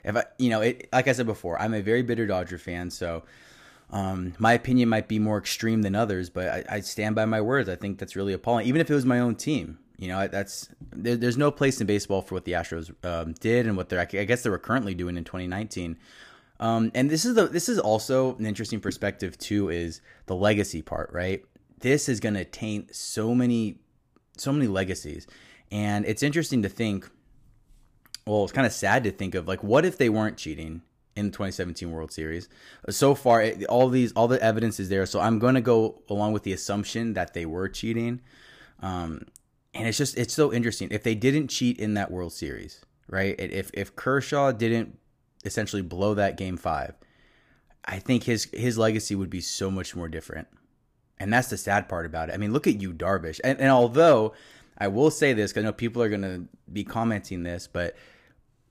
if I you know it like I said before, I'm a very bitter Dodger fan, so. Um, my opinion might be more extreme than others, but I, I stand by my words. I think that's really appalling. Even if it was my own team, you know, that's, there, there's no place in baseball for what the Astros, um, did and what they're, I guess they were currently doing in 2019. Um, and this is the, this is also an interesting perspective too, is the legacy part, right? This is going to taint so many, so many legacies. And it's interesting to think, well, it's kind of sad to think of like, what if they weren't cheating? in the 2017 world series so far all these all the evidence is there so i'm going to go along with the assumption that they were cheating um and it's just it's so interesting if they didn't cheat in that world series right if if kershaw didn't essentially blow that game five i think his his legacy would be so much more different and that's the sad part about it i mean look at you darvish and, and although i will say this because i know people are going to be commenting this but